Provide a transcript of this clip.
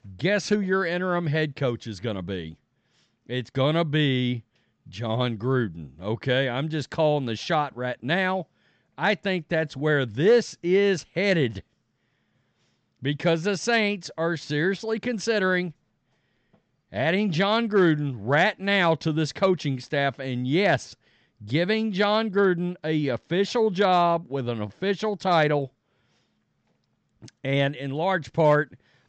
Guess who your interim head coach is going to be? It's going to be John Gruden. Okay, I'm just calling the shot right now. I think that's where this is headed because the Saints are seriously considering. Adding John Gruden right now to this coaching staff. And yes, giving John Gruden an official job with an official title. And in large part,